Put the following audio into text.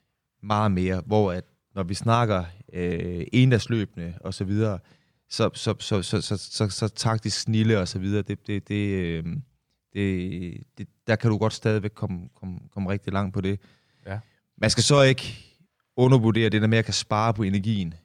meget mere, hvor at når vi snakker øh, osv., og så videre, så, så, så, så, så, så, så, så, taktisk snille og så videre, det, det, det, øh, det, det, der kan du godt stadigvæk komme, komme, komme rigtig langt på det. Ja. Man skal så ikke undervurdere det der med, at man kan spare på energien